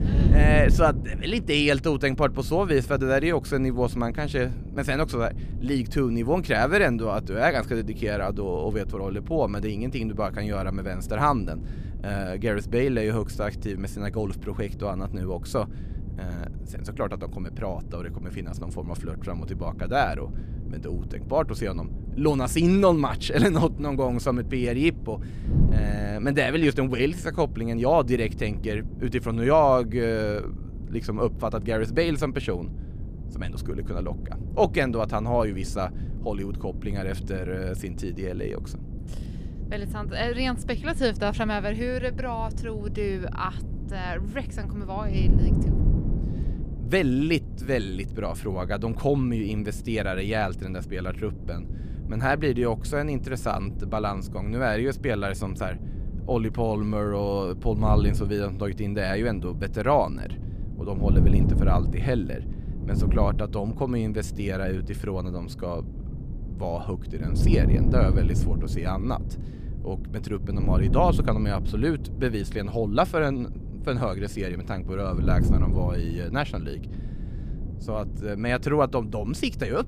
så att det är väl inte helt otänkbart på så vis, för det där är ju också en nivå som man kanske, men sen också såhär League 2 nivån kräver ändå att du är ganska dedikerad och vet vad du håller på med, det är ingenting du bara kan göra med vänsterhanden. Eh, Gareth Bale är ju högst aktiv med sina golfprojekt och annat nu också. Sen så klart att de kommer prata och det kommer finnas någon form av flirt fram och tillbaka där och det är inte otänkbart att se honom lånas in någon match eller något någon gång som ett pr mm. eh, Men det är väl just den walesiska Wilson- kopplingen jag direkt tänker utifrån hur jag eh, liksom uppfattat Gareth Bale som person som ändå skulle kunna locka. Och ändå att han har ju vissa Hollywood-kopplingar efter eh, sin tid i LA också. Väldigt sant. Rent spekulativt då, framöver, hur bra tror du att Rexon kommer vara i League 2? Väldigt, väldigt bra fråga. De kommer ju investera rejält i den där spelartruppen. Men här blir det ju också en intressant balansgång. Nu är det ju spelare som såhär, Ollie Palmer och Paul Mullins och vi som tagit in det är ju ändå veteraner. Och de håller väl inte för alltid heller. Men såklart att de kommer investera utifrån när de ska vara högt i den serien. Det är väldigt svårt att se annat och med truppen de har idag så kan de ju absolut bevisligen hålla för en för en högre serie med tanke på hur överlägsna när de var i National League. Så att, men jag tror att de, de siktar ju